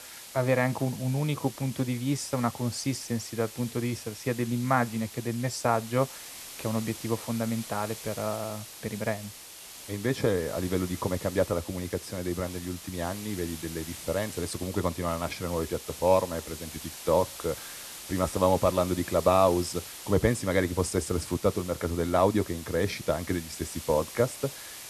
avere anche un, un unico punto di vista, una consistency dal punto di vista sia dell'immagine che del messaggio, che è un obiettivo fondamentale per, per i brand. E invece a livello di come è cambiata la comunicazione dei brand negli ultimi anni, vedi delle differenze? Adesso comunque continuano a nascere nuove piattaforme, per esempio TikTok, prima stavamo parlando di Clubhouse, come pensi magari che possa essere sfruttato il mercato dell'audio che è in crescita anche degli stessi podcast?